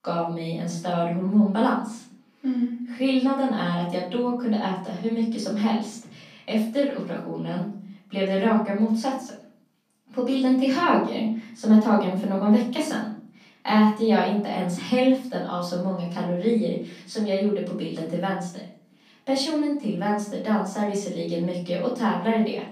gav mig en störd hormonbalans. Mm. Skillnaden är att jag då kunde äta hur mycket som helst. Efter operationen blev det raka motsatsen. På bilden till höger, som är tagen för någon vecka sedan, äter jag inte ens hälften av så många kalorier som jag gjorde på bilden till vänster. Personen till vänster dansar visserligen mycket och tävlar i det,